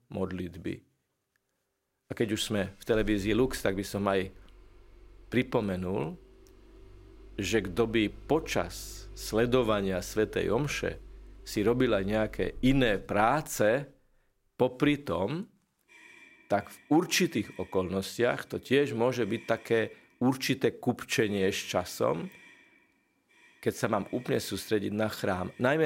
modlitby. A keď už sme v televízii Lux, tak by som aj pripomenul, že kto by počas sledovania Svetej Omše si robila nejaké iné práce, popri tom, tak v určitých okolnostiach to tiež môže byť také určité kupčenie s časom, keď sa mám úplne sústrediť na chrám. Najmä